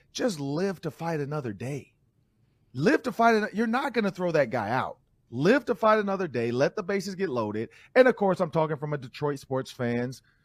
just live to fight another day. Live to fight another, you're not going to throw that guy out. Live to fight another day. Let the bases get loaded. And of course, I'm talking from a Detroit sports fan's